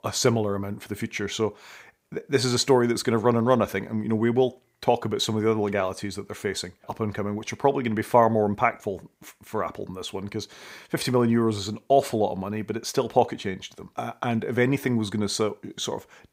a similar amount for the future. So, th- this is a story that's going to run and run. I think, and you know, we will. Talk about some of the other legalities that they're facing up and coming, which are probably going to be far more impactful for Apple than this one, because 50 million euros is an awful lot of money, but it's still pocket change to them. Uh, and if anything was going to so, sort of